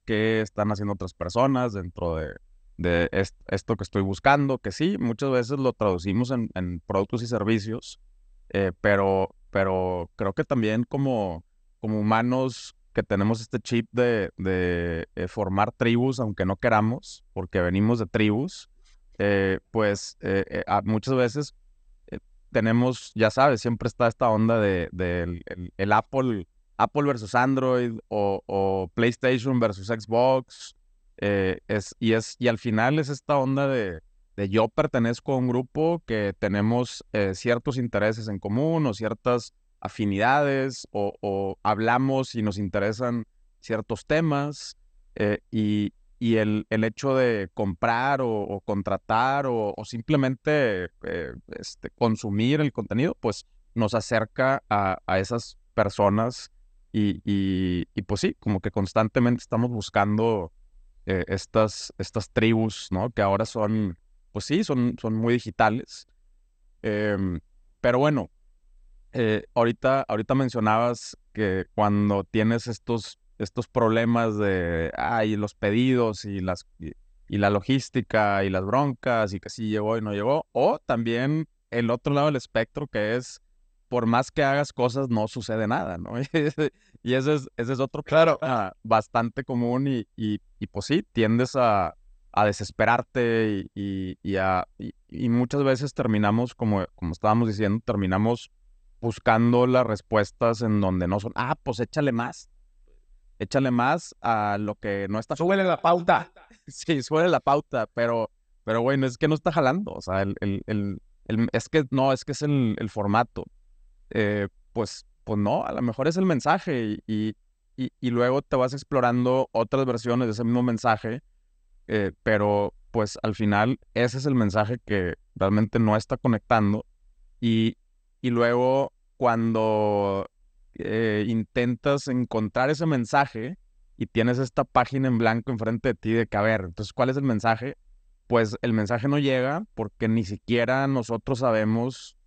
qué están haciendo otras personas dentro de de esto que estoy buscando, que sí, muchas veces lo traducimos en, en productos y servicios, eh, pero, pero creo que también como como humanos que tenemos este chip de, de, de formar tribus, aunque no queramos, porque venimos de tribus, eh, pues eh, eh, muchas veces eh, tenemos, ya sabes, siempre está esta onda del de, de el, el Apple Apple versus Android o, o PlayStation versus Xbox. Eh, es, y es Y al final es esta onda de, de yo pertenezco a un grupo que tenemos eh, ciertos intereses en común o ciertas afinidades o, o hablamos y nos interesan ciertos temas eh, y, y el, el hecho de comprar o, o contratar o, o simplemente eh, este, consumir el contenido, pues nos acerca a, a esas personas y, y, y pues sí, como que constantemente estamos buscando. Eh, estas estas tribus no que ahora son pues sí son son muy digitales eh, pero bueno eh, ahorita ahorita mencionabas que cuando tienes estos estos problemas de ay ah, los pedidos y las y, y la logística y las broncas y que sí llegó y no llegó o también el otro lado del espectro que es por más que hagas cosas no sucede nada no Y ese es, ese es otro claro punto, ah, bastante común y, y, y pues sí, tiendes a, a desesperarte y, y, y, a, y, y muchas veces terminamos, como, como estábamos diciendo, terminamos buscando las respuestas en donde no son... Ah, pues échale más. Échale más a lo que no está Súbele la pauta. Sí, suele la pauta, pero, pero bueno, es que no está jalando. O sea, el, el, el, el es que no, es que es el, el formato. Eh, pues... Pues no, a lo mejor es el mensaje y, y, y luego te vas explorando otras versiones de ese mismo mensaje, eh, pero pues al final ese es el mensaje que realmente no está conectando y, y luego cuando eh, intentas encontrar ese mensaje y tienes esta página en blanco enfrente de ti de que a ver, entonces ¿cuál es el mensaje? Pues el mensaje no llega porque ni siquiera nosotros sabemos.